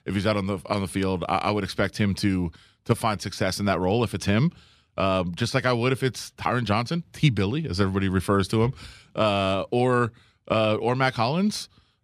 if he's out on the on the field. I, I would expect him to to find success in that role if it's him, um, just like I would if it's Tyron Johnson, T. Billy, as everybody refers to him, uh, or uh, or Mac Hollins uh,